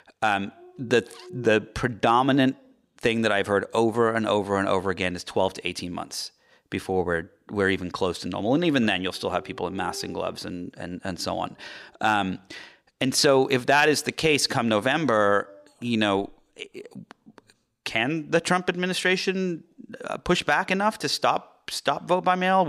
Um, the the predominant thing that I've heard over and over and over again is 12 to 18 months before we're we're even close to normal. And even then you'll still have people in masks and gloves and, and, and so on. Um, and so if that is the case come November, you know, can the Trump administration push back enough to stop stop vote by mail?